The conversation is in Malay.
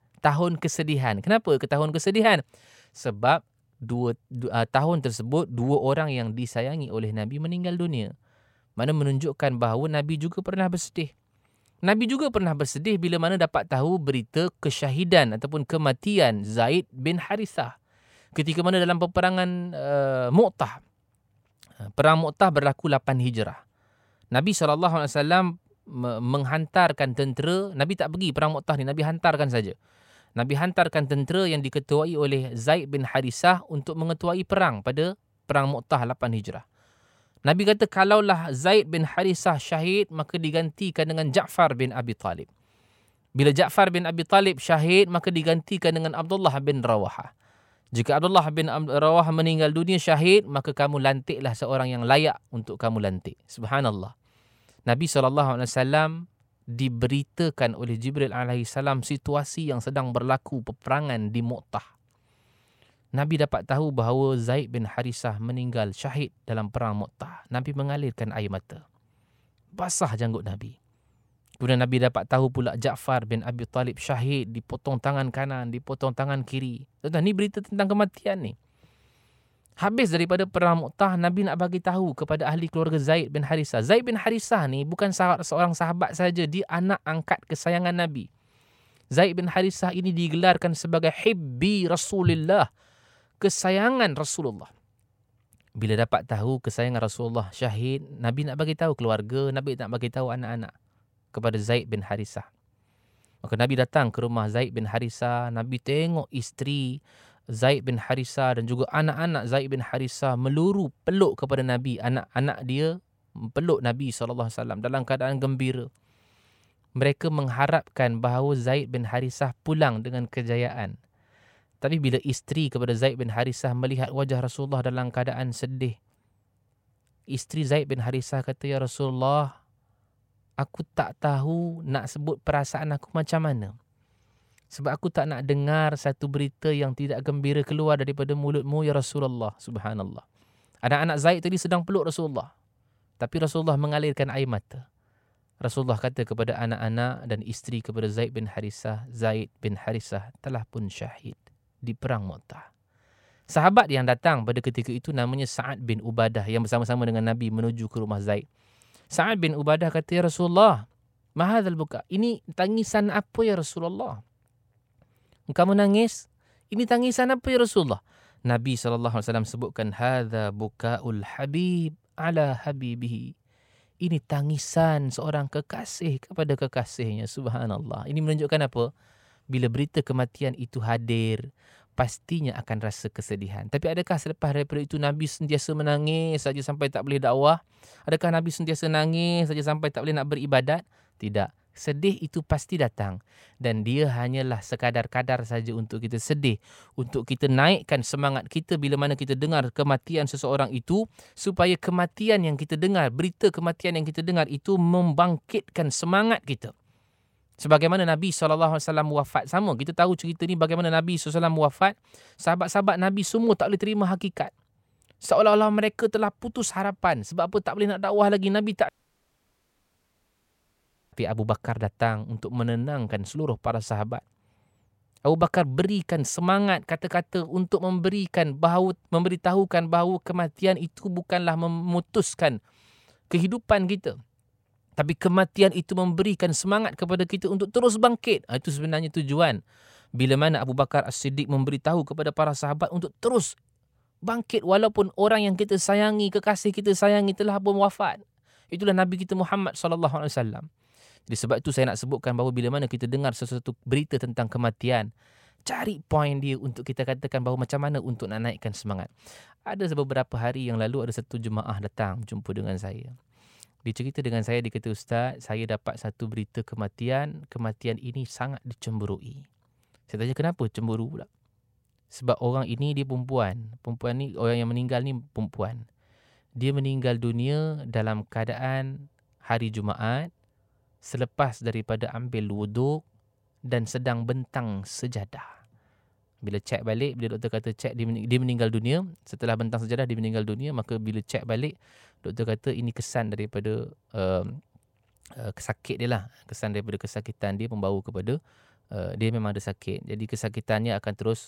tahun kesedihan. Kenapa? Ke tahun kesedihan. Sebab Dua, uh, tahun tersebut dua orang yang disayangi oleh Nabi meninggal dunia. Mana menunjukkan bahawa Nabi juga pernah bersedih. Nabi juga pernah bersedih bila mana dapat tahu berita kesyahidan ataupun kematian Zaid bin Harithah. Ketika mana dalam peperangan uh, Mu'tah. Perang Mu'tah berlaku 8 Hijrah. Nabi saw menghantarkan tentera Nabi tak pergi perang Mu'tah ni. Nabi hantarkan saja. Nabi hantarkan tentera yang diketuai oleh Zaid bin Harisah untuk mengetuai perang pada perang Muqtah 8 Hijrah. Nabi kata kalaulah Zaid bin Harisah syahid maka digantikan dengan Ja'far bin Abi Talib. Bila Ja'far bin Abi Talib syahid maka digantikan dengan Abdullah bin Rawahah. Jika Abdullah bin Rawahah meninggal dunia syahid maka kamu lantiklah seorang yang layak untuk kamu lantik. Subhanallah. Nabi SAW... alaihi wasallam diberitakan oleh Jibril alaihi salam situasi yang sedang berlaku peperangan di Mu'tah. Nabi dapat tahu bahawa Zaid bin Harisah meninggal syahid dalam perang Mu'tah. Nabi mengalirkan air mata. Basah janggut Nabi. Kemudian Nabi dapat tahu pula Ja'far bin Abi Talib syahid dipotong tangan kanan, dipotong tangan kiri. tuan ni ini berita tentang kematian ni. Habis daripada perang Mu'tah, Nabi nak bagi tahu kepada ahli keluarga Zaid bin Harithah. Zaid bin Harithah ni bukan seorang sahabat saja, dia anak angkat kesayangan Nabi. Zaid bin Harithah ini digelarkan sebagai Hibbi Rasulullah, kesayangan Rasulullah. Bila dapat tahu kesayangan Rasulullah syahid, Nabi nak bagi tahu keluarga, Nabi nak bagi tahu anak-anak kepada Zaid bin Harithah. Maka Nabi datang ke rumah Zaid bin Harithah. Nabi tengok isteri, Zaid bin Harithah dan juga anak-anak Zaid bin Harithah meluru peluk kepada Nabi. Anak-anak dia peluk Nabi SAW dalam keadaan gembira. Mereka mengharapkan bahawa Zaid bin Harithah pulang dengan kejayaan. Tapi bila isteri kepada Zaid bin Harithah melihat wajah Rasulullah dalam keadaan sedih. Isteri Zaid bin Harithah kata, Ya Rasulullah, aku tak tahu nak sebut perasaan aku macam mana. Sebab aku tak nak dengar satu berita yang tidak gembira keluar daripada mulutmu ya Rasulullah subhanallah. Ada anak Zaid tadi sedang peluk Rasulullah. Tapi Rasulullah mengalirkan air mata. Rasulullah kata kepada anak-anak dan isteri kepada Zaid bin Harisah. Zaid bin Harisah telah pun syahid di perang Mu'tah. Sahabat yang datang pada ketika itu namanya Sa'ad bin Ubadah yang bersama-sama dengan Nabi menuju ke rumah Zaid. Sa'ad bin Ubadah kata, ya Rasulullah, mahadhal buka. Ini tangisan apa ya Rasulullah? Kamu nangis. Ini tangisan apa ya Rasulullah? Nabi SAW sebutkan hadza bukaul habib ala habibihi. Ini tangisan seorang kekasih kepada kekasihnya. Subhanallah. Ini menunjukkan apa? Bila berita kematian itu hadir, pastinya akan rasa kesedihan. Tapi adakah selepas daripada itu Nabi sentiasa menangis saja sampai tak boleh dakwah? Adakah Nabi sentiasa nangis saja sampai tak boleh nak beribadat? Tidak. Sedih itu pasti datang dan dia hanyalah sekadar-kadar saja untuk kita sedih. Untuk kita naikkan semangat kita bila mana kita dengar kematian seseorang itu supaya kematian yang kita dengar, berita kematian yang kita dengar itu membangkitkan semangat kita. Sebagaimana Nabi SAW wafat sama. Kita tahu cerita ni bagaimana Nabi SAW wafat. Sahabat-sahabat Nabi semua tak boleh terima hakikat seolah-olah mereka telah putus harapan sebab apa tak boleh nak dakwah lagi nabi tak tapi Abu Bakar datang untuk menenangkan seluruh para sahabat Abu Bakar berikan semangat kata-kata untuk memberikan bahu memberitahukan bahu kematian itu bukanlah memutuskan kehidupan kita tapi kematian itu memberikan semangat kepada kita untuk terus bangkit itu sebenarnya tujuan bilamana Abu Bakar As-Siddiq memberitahu kepada para sahabat untuk terus bangkit walaupun orang yang kita sayangi, kekasih kita sayangi telah pun wafat. Itulah Nabi kita Muhammad sallallahu alaihi wasallam. Jadi sebab itu saya nak sebutkan bahawa bila mana kita dengar sesuatu berita tentang kematian, cari poin dia untuk kita katakan bahawa macam mana untuk nak naikkan semangat. Ada beberapa hari yang lalu ada satu jemaah datang jumpa dengan saya. Dia cerita dengan saya, dia kata, Ustaz, saya dapat satu berita kematian. Kematian ini sangat dicemburui. Saya tanya, kenapa cemburu pula? Sebab orang ini dia perempuan Perempuan ni orang yang meninggal ni perempuan Dia meninggal dunia dalam keadaan hari Jumaat Selepas daripada ambil wuduk Dan sedang bentang sejadah bila cek balik, bila doktor kata cek dia meninggal dunia Setelah bentang sejadah, dia meninggal dunia Maka bila cek balik, doktor kata ini kesan daripada uh, uh, kesakit dia lah. Kesan daripada kesakitan dia membawa kepada Uh, dia memang ada sakit. Jadi kesakitannya akan terus